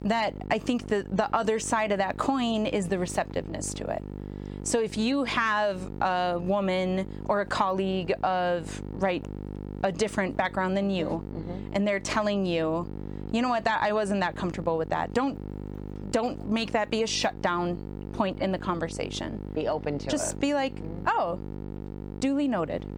that i think the the other side of that coin is the receptiveness to it so if you have a woman or a colleague of right a different background than you mm-hmm. and they're telling you you know what that i wasn't that comfortable with that don't don't make that be a shutdown point in the conversation be open to just it just be like mm-hmm. oh duly noted